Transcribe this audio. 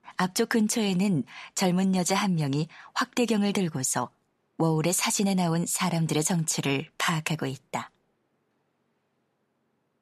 앞쪽 근처에는 젊은 여자 한 명이 확대경을 들고서 워홀의 사진에 나온 사람들의 정체를 파악하고 있다.